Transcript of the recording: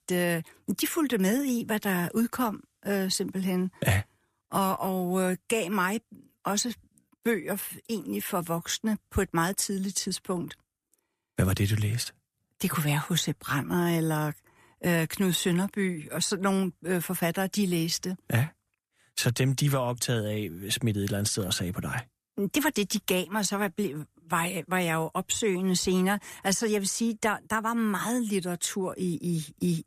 de fulgte med i, hvad der udkom simpelthen. Ja. Og, og gav mig også bøger egentlig for voksne på et meget tidligt tidspunkt. Hvad var det, du læste? Det kunne være hos Bremmer eller Knud Sønderby og så nogle forfattere, de læste. Ja. Så dem, de var optaget af, smittede et eller andet sted og sagde på dig? Det var det, de gav mig, så var jeg, var jeg jo opsøgende senere. Altså, jeg vil sige, der, der var meget litteratur i, i, i,